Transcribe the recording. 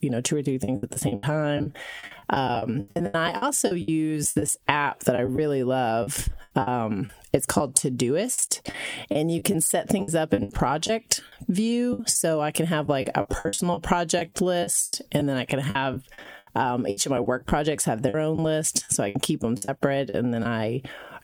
you know, two or three things at the same time. Um, and then I also use this app that I really love. Um, it's called Todoist, and you can set things up in project view. So I can have like a personal project list, and then I can have um, each of my work projects have their own list, so I can keep them separate, and then I